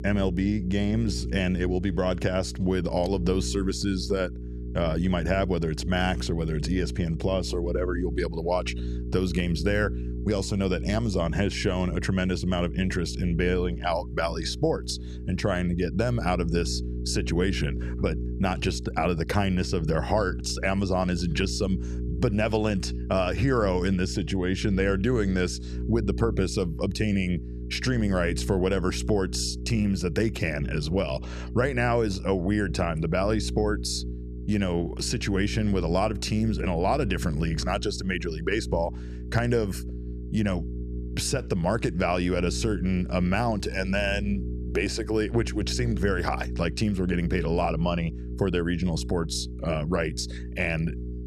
MLB games, and it will be broadcast with all of those services that uh, you might have, whether it's Max or whether it's ESPN Plus or whatever, you'll be able to watch those games there. We also know that Amazon has shown a tremendous amount of interest in bailing out Valley Sports and trying to get them out of this situation, but not just out of the kindness of their hearts. Amazon isn't just some benevolent uh, hero in this situation. They are doing this with the purpose of obtaining streaming rights for whatever sports teams that they can as well right now is a weird time the bally sports you know situation with a lot of teams in a lot of different leagues not just a major league baseball kind of you know set the market value at a certain amount and then basically which which seemed very high like teams were getting paid a lot of money for their regional sports uh, rights and